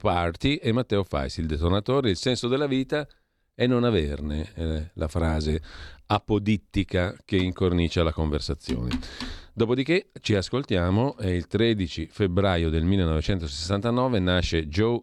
Party. E Matteo Faisi, il detonatore. Il senso della vita. E non averne eh, la frase apodittica che incornicia la conversazione. Dopodiché ci ascoltiamo. Il 13 febbraio del 1969